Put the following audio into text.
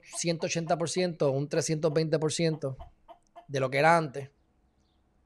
180%, un 320% de lo que era antes.